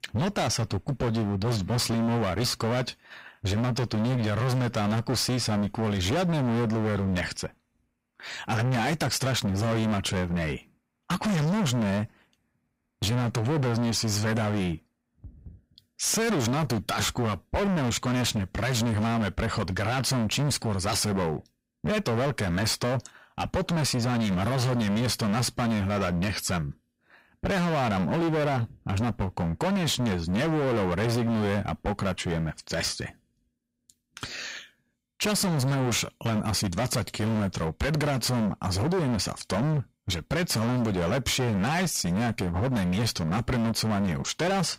Motá sa tu ku podivu dosť moslimov a riskovať, že ma to tu niekde rozmetá na kusy, sa mi kvôli žiadnemu jedlu veru nechce. Ale mňa aj tak strašne zaujíma, čo je v nej. Ako je možné, že na to vôbec nie si zvedavý? Ser už na tú tašku a poďme už konečne prežnech máme prechod grácom čím skôr za sebou. Je to veľké mesto a potme si za ním rozhodne miesto na spane hľadať nechcem. Prehováram Olivera, až napokon konečne s nevôľou rezignuje a pokračujeme v ceste. Časom sme už len asi 20 km pred Grácom a zhodujeme sa v tom, že predsa len bude lepšie nájsť si nejaké vhodné miesto na prenocovanie už teraz